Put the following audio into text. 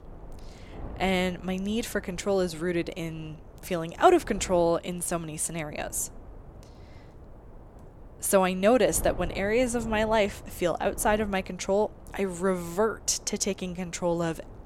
And my need for control is rooted in feeling out of control in so many scenarios. So I notice that when areas of my life feel outside of my control, I revert to taking control of